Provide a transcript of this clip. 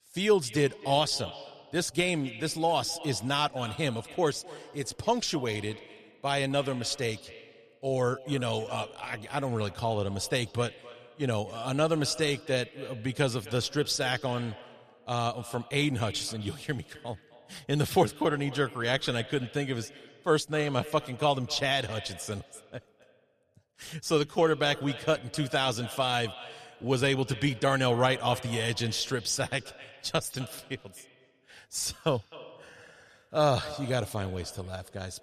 Fields did awesome this game this loss is not on him of course it's punctuated by another mistake or you know uh, I, I don't really call it a mistake but you know another mistake that because of the strip sack on uh, from Aiden Hutchinson. you'll hear me call it in the fourth quarter knee-jerk reaction i couldn't think of his first name i fucking called him chad hutchinson so the quarterback we cut in 2005 was able to beat darnell right off the edge and strip sack justin fields so uh, you gotta find ways to laugh guys